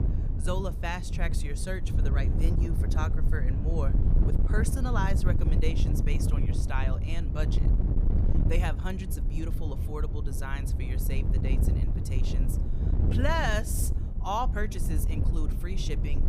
Zola fast tracks your search for the right venue, photographer, and more with personalized recommendations based on your style and budget. They have hundreds of beautiful, affordable designs for your save the dates and invitations. Plus, all purchases include free shipping,